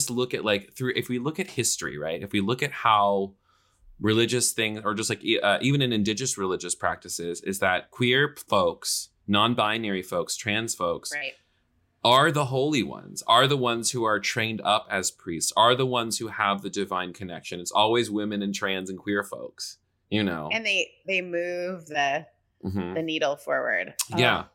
look at like through if we look at history right if we look at how religious things or just like uh, even in indigenous religious practices is that queer folks non-binary folks trans folks right are the holy ones are the ones who are trained up as priests are the ones who have the divine connection it's always women and trans and queer folks you know and they they move the Mm-hmm. The needle forward. Oh. Yeah.